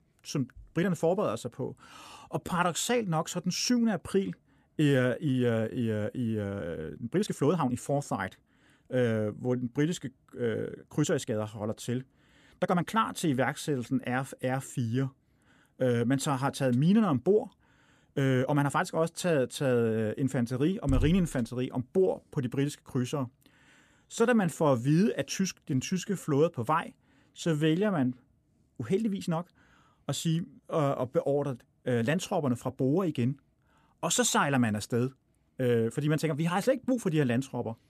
som briterne forbereder sig på. Og paradoxalt nok, så den 7. april i, uh, i, uh, i uh, den britiske flådehavn i Forthight, uh, hvor den britiske uh, krydser i skader holder til. Der gør man klar til iværksættelsen af R4. Uh, man så har taget minerne ombord, uh, og man har faktisk også taget, taget infanteri og om ombord på de britiske krydser. Så da man får at vide, at tysk, den tyske flåde er på vej, så vælger man uheldigvis nok at, sige, uh, at beordre uh, landtropperne fra borre igen. Og så sejler man afsted, øh, fordi man tænker, vi har altså ikke brug for de her landtropper.